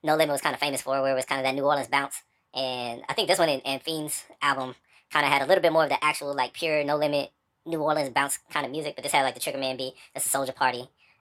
No Limit was kind of famous for, where it was kind of that New Orleans bounce. And I think this one in and Fiend's album kind of had a little bit more of the actual like pure no limit. New Orleans bounce kind of music, but this had like the trigger man beat. That's a soldier party.